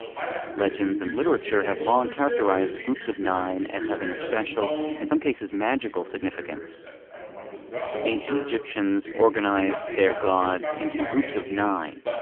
Legends and literature have long characterized groups of nine as having a special, in some cases magical, significance. Ancient Egyptians organized their gods into groups of nine.